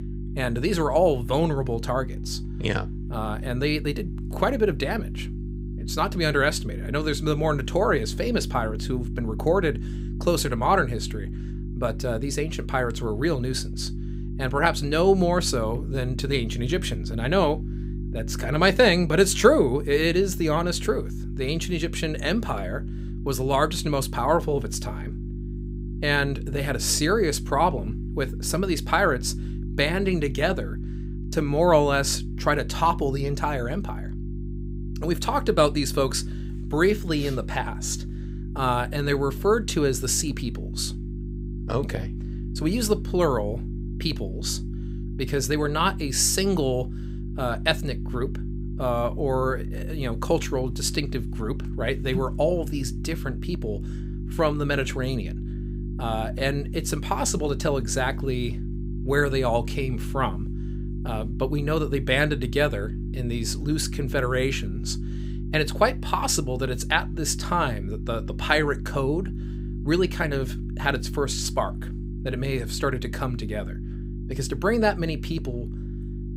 And these were all vulnerable targets. Yeah. Uh, and they, they did quite a bit of damage. It's not to be underestimated. I know there's the more notorious, famous pirates who've been recorded closer to modern history, but uh, these ancient pirates were a real nuisance, and perhaps no more so than to the ancient Egyptians. And I know that's kind of my thing, but it's true. It is the honest truth. The ancient Egyptian empire was the largest and most powerful of its time and they had a serious problem with some of these pirates banding together to more or less try to topple the entire empire. And we've talked about these folks briefly in the past, uh, and they're referred to as the sea peoples. okay, so we use the plural peoples because they were not a single uh, ethnic group uh, or you know, cultural distinctive group. right, they were all of these different people from the mediterranean. Uh, and it's impossible to tell exactly where they all came from, uh, but we know that they banded together in these loose confederations. And it's quite possible that it's at this time that the, the pirate code really kind of had its first spark, that it may have started to come together. Because to bring that many people